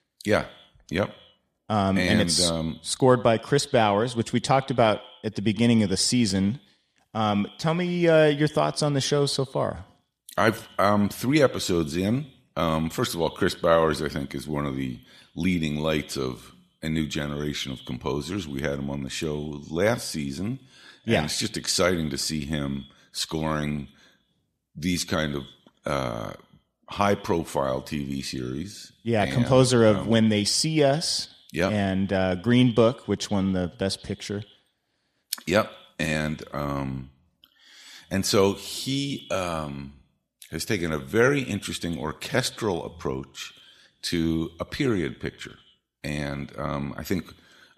yeah yep um, and, and it's um, scored by chris bowers which we talked about at the beginning of the season um, tell me uh, your thoughts on the show so far i've um, three episodes in um, first of all, Chris Bowers, I think, is one of the leading lights of a new generation of composers. We had him on the show last season. And yeah. it's just exciting to see him scoring these kind of uh high profile TV series. Yeah, and, composer of you know, When They See Us. Yeah. And uh Green Book, which won the best picture. Yep. And um and so he um has taken a very interesting orchestral approach to a period picture, and um, I think